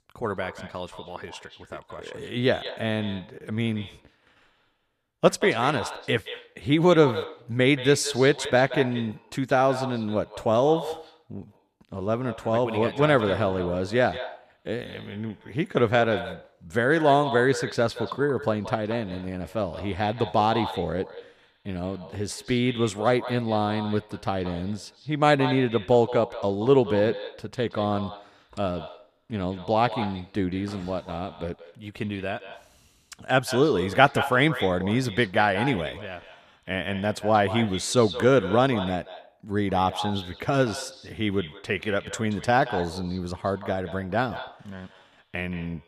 quarterbacks in college football history, without question. Yeah. And I mean, let's be honest. If he would have made this switch back in 2012, 11 or 12, like when whenever the care. hell he was, yeah. I mean, he could have had a. Very long, very successful career playing tight end in the NFL. He had the body for it, you know. His speed was right in line with the tight ends. He might have needed to bulk up a little bit to take on, uh, you know, blocking duties and whatnot. But you can do that. Absolutely, he's got the frame for it. I mean, he's a big guy anyway. Yeah, and, and that's why he was so good running that read options because he would take it up between the tackles and he was a hard guy to bring down. All right, and